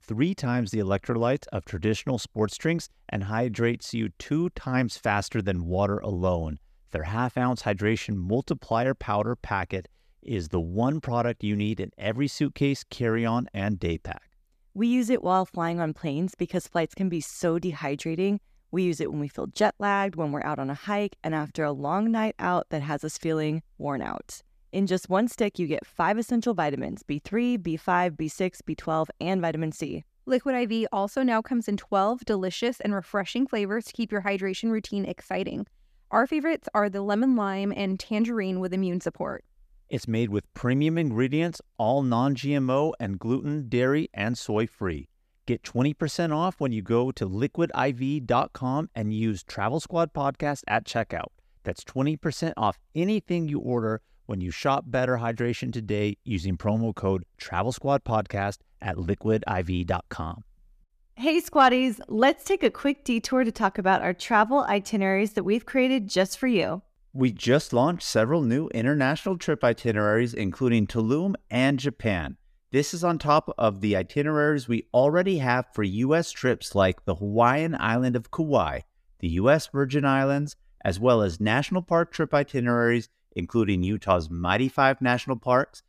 three times the electrolytes of traditional sports drinks and hydrates you two times faster than water alone. Their half ounce hydration multiplier powder packet is the one product you need in every suitcase, carry on, and day pack. We use it while flying on planes because flights can be so dehydrating. We use it when we feel jet lagged, when we're out on a hike, and after a long night out that has us feeling worn out. In just one stick, you get five essential vitamins B3, B5, B6, B12, and vitamin C. Liquid IV also now comes in 12 delicious and refreshing flavors to keep your hydration routine exciting. Our favorites are the lemon lime and tangerine with immune support. It's made with premium ingredients, all non GMO and gluten, dairy, and soy free. Get 20% off when you go to liquidiv.com and use Travel Squad Podcast at checkout. That's 20% off anything you order when you shop Better Hydration today using promo code Travel Squad Podcast at liquidiv.com. Hey, squatties, let's take a quick detour to talk about our travel itineraries that we've created just for you. We just launched several new international trip itineraries, including Tulum and Japan. This is on top of the itineraries we already have for U.S. trips like the Hawaiian island of Kauai, the U.S. Virgin Islands, as well as national park trip itineraries, including Utah's Mighty Five National Parks